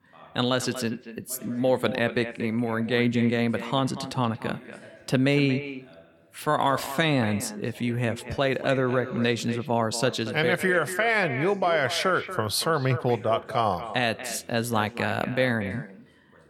unless it's in, it's more of an epic, and more engaging game. But *Hansa Teutonica, to me. For our fans, if you have played other recommendations of ours, such as... And Bar- if you're a fan, you'll buy a shirt from sirmeeple.com. As, as like a uh, Barony.